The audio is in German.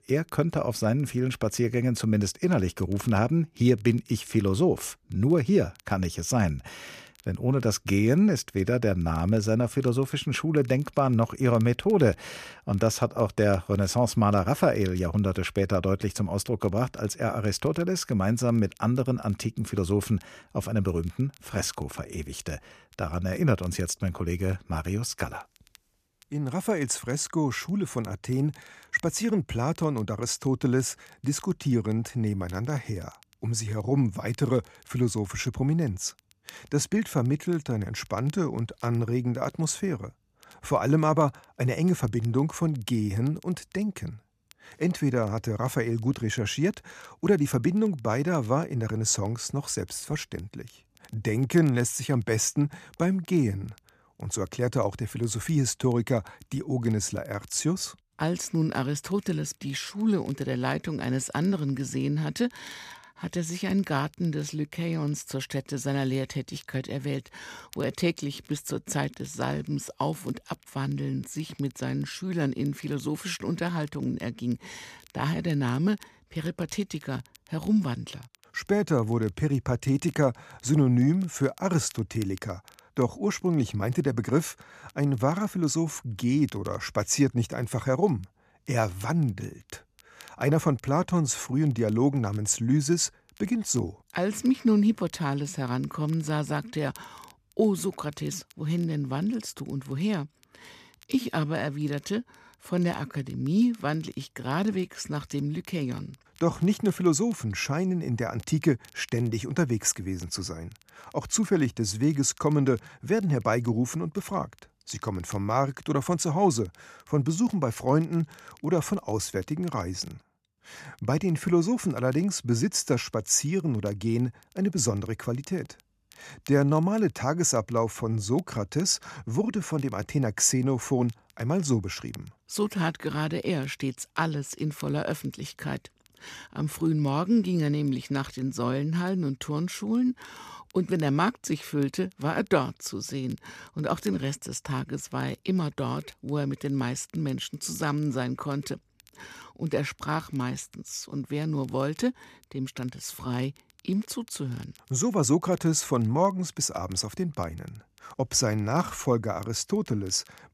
er könnte auf seinen vielen Spaziergängen zumindest innerlich gerufen haben Hier bin ich Philosoph, nur hier kann ich es sein. Denn ohne das Gehen ist weder der Name seiner philosophischen Schule denkbar noch ihre Methode. Und das hat auch der Renaissancemaler maler Raphael Jahrhunderte später deutlich zum Ausdruck gebracht, als er Aristoteles gemeinsam mit anderen antiken Philosophen auf einem berühmten Fresko verewigte. Daran erinnert uns jetzt mein Kollege Marius Galler. In Raphaels Fresko Schule von Athen spazieren Platon und Aristoteles diskutierend nebeneinander her. Um sie herum weitere philosophische Prominenz. Das Bild vermittelt eine entspannte und anregende Atmosphäre. Vor allem aber eine enge Verbindung von Gehen und Denken. Entweder hatte Raphael gut recherchiert, oder die Verbindung beider war in der Renaissance noch selbstverständlich. Denken lässt sich am besten beim Gehen, und so erklärte auch der Philosophiehistoriker Diogenes Laertius Als nun Aristoteles die Schule unter der Leitung eines anderen gesehen hatte, hat er sich einen Garten des Lykaeons zur Stätte seiner Lehrtätigkeit erwählt, wo er täglich bis zur Zeit des Salbens auf- und abwandelnd sich mit seinen Schülern in philosophischen Unterhaltungen erging. Daher der Name Peripatetiker, Herumwandler. Später wurde Peripatetiker Synonym für Aristoteliker. Doch ursprünglich meinte der Begriff, ein wahrer Philosoph geht oder spaziert nicht einfach herum, er wandelt. Einer von Platons frühen Dialogen namens Lysis beginnt so. Als mich nun Hippotales herankommen sah, sagte er, O Sokrates, wohin denn wandelst du und woher? Ich aber erwiderte, Von der Akademie wandle ich geradewegs nach dem Lykeion. Doch nicht nur Philosophen scheinen in der Antike ständig unterwegs gewesen zu sein. Auch zufällig des Weges kommende werden herbeigerufen und befragt. Sie kommen vom Markt oder von zu Hause, von Besuchen bei Freunden oder von auswärtigen Reisen. Bei den Philosophen allerdings besitzt das Spazieren oder gehen eine besondere Qualität. Der normale Tagesablauf von Sokrates wurde von dem Athena Xenophon einmal so beschrieben. So tat gerade er stets alles in voller Öffentlichkeit. Am frühen Morgen ging er nämlich nach den Säulenhallen und Turnschulen, und wenn der Markt sich füllte, war er dort zu sehen, und auch den Rest des Tages war er immer dort, wo er mit den meisten Menschen zusammen sein konnte. Und er sprach meistens, und wer nur wollte, dem stand es frei, ihm zuzuhören. So war Sokrates von morgens bis abends auf den Beinen. Ob sein Nachfolger Aristoteles